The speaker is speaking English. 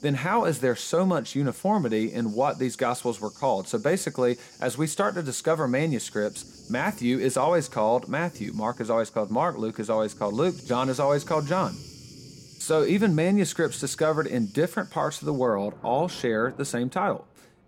then how is there so much uniformity in what these Gospels were called? So, basically, as we start to discover manuscripts, Matthew is always called Matthew, Mark is always called Mark, Luke is always called Luke, John is always called John. So, even manuscripts discovered in different parts of the world all share the same title.